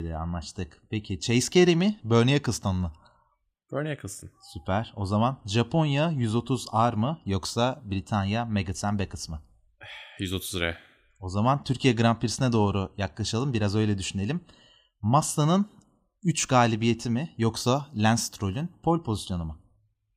anlaştık. Peki Chase Carey mi Bernie Eccleston mı? Bernie Süper. O zaman Japonya 130 R mı yoksa Britanya Megatan Beckett kısmı? 130 R. O zaman Türkiye Grand Prix'sine doğru yaklaşalım. Biraz öyle düşünelim. Massa'nın 3 galibiyeti mi yoksa Lance Stroll'ün pole pozisyonu mu?